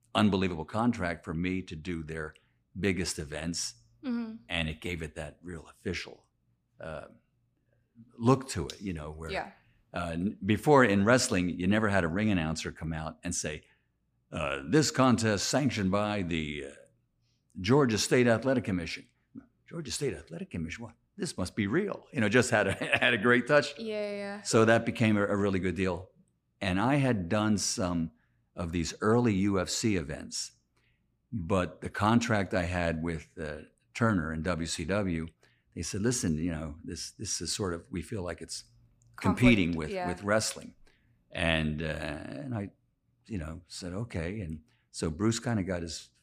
unbelievable contract for me to do their biggest events, mm-hmm. and it gave it that real official uh, look to it. You know where yeah. uh, before in wrestling you never had a ring announcer come out and say, uh, "This contest sanctioned by the." Uh, Georgia State Athletic Commission. Georgia State Athletic Commission. What? Well, this must be real. You know, just had a had a great touch. Yeah, yeah. yeah. So that became a, a really good deal, and I had done some of these early UFC events, but the contract I had with uh, Turner and WCW, they said, listen, you know, this this is sort of we feel like it's competing with, yeah. with wrestling, and uh, and I, you know, said okay, and so Bruce kind of got his,